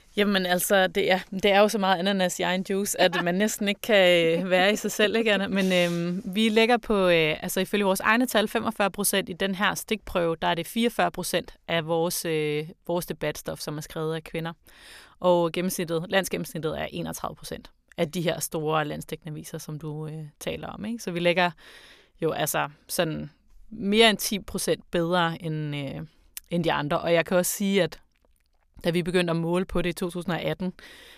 Jamen altså, det er, det er jo så meget ananas i egen juice, at man næsten ikke kan være i sig selv. Ikke? Men øhm, vi lægger på, øh, altså ifølge vores egne tal, 45 procent i den her stikprøve, der er det 44 procent af vores, øh, vores debatstof, som er skrevet af kvinder. Og gennemsnittet, landsgennemsnittet er 31 procent af de her store viser, som du øh, taler om. Ikke? Så vi lægger jo altså sådan mere end 10 procent bedre end, øh, end de andre. Og jeg kan også sige, at da vi begyndte at måle på det i